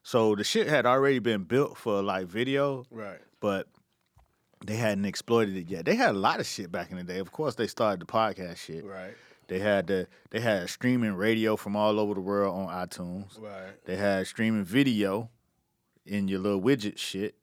so the shit had already been built for like video right but they hadn't exploited it yet. They had a lot of shit back in the day. Of course they started the podcast shit. Right. They had the they had streaming radio from all over the world on iTunes. Right. They had streaming video in your little widget shit